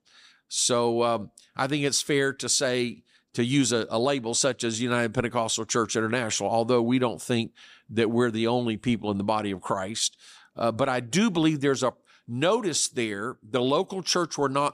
So um, I think it's fair to say to use a, a label such as United Pentecostal Church International. Although we don't think that we're the only people in the body of Christ, uh, but I do believe there's a notice there: the local church were